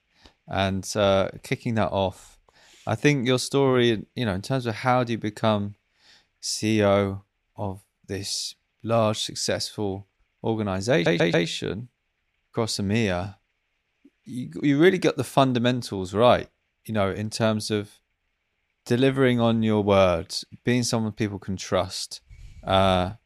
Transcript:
and uh kicking that off I think your story, you know, in terms of how do you become CEO of this large, successful organization, across EMEA, you you really got the fundamentals right, you know, in terms of delivering on your words, being someone people can trust, uh,